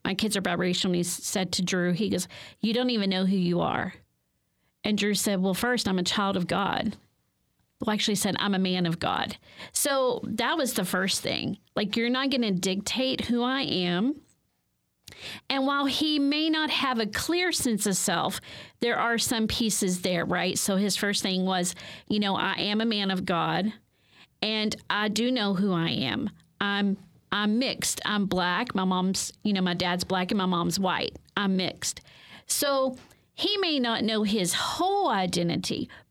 my kids are biracial. And he said to Drew, he goes, You don't even know who you are. And Drew said, Well, first I'm a child of God. Well, actually said, I'm a man of God. So that was the first thing. Like you're not gonna dictate who I am. And while he may not have a clear sense of self, there are some pieces there, right? So his first thing was, you know, I am a man of God. And I do know who I am. I'm I'm mixed. I'm black. My mom's you know my dad's black and my mom's white. I'm mixed. So he may not know his whole identity,